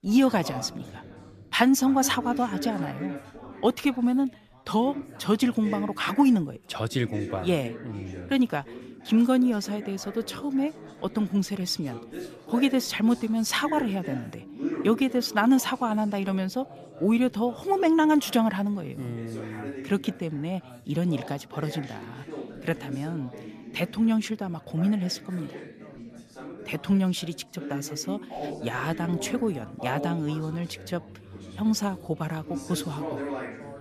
이어가지 않습니까? 반성과 사과도 하지 않아요. 어떻게 보면은 더 저질 공방으로 가고 있는 거예요. 저질 공방. 예. 음. 그러니까 김건희 여사에 대해서도 처음에 어떤 공세를 했으면 거기에 대해서 잘못되면 사과를 해야 되는데 여기에 대해서 나는 사과 안 한다 이러면서 오히려 더 허무맹랑한 주장을 하는 거예요. 음. 그렇기 때문에 이런 일까지 벌어진다. 그렇다면 대통령실도 아마 고민을 했을 겁니다. 대통령실이 직접 나서서 야당 최고위원, 야당 의원을 직접 형사 고발하고 고소하고